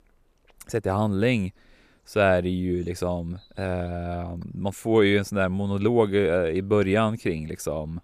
sätt i handling så är det ju liksom eh, man får ju en sån där monolog eh, i början kring liksom.